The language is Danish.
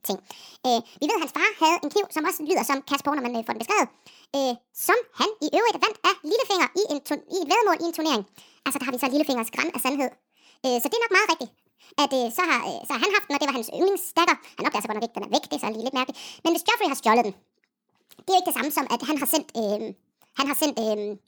Æh, vi ved, at hans far havde en kniv, som også lyder som Kaspor, når man øh, får den beskrevet. Æh, som han i øvrigt vandt af Lillefinger i, en turn- i et vædemål i en turnering. Altså, der har vi så Lillefingers græn af sandhed. Æh, så det er nok meget rigtigt, at øh, så har øh, så har han haft den, og det var hans yndlingsstacker. Han opdager så godt nok ikke, at den er væk. Det er så lige lidt mærkeligt. Men hvis Geoffrey har stjålet den det er jo ikke det samme som, at han har sendt, øh, han har sendt